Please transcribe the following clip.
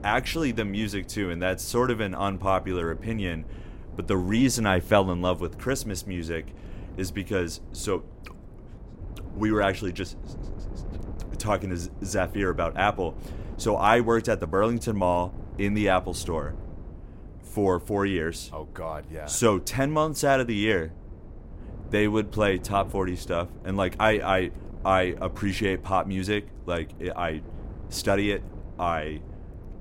actually the music, too. And that's sort of an unpopular opinion. But the reason I fell in love with Christmas music is because so we were actually just talking to Zafir about Apple. So I worked at the Burlington Mall in the Apple store for four years. Oh, God. Yeah. So 10 months out of the year, they would play top 40 stuff. And like, I, I, I appreciate pop music, like I study it. I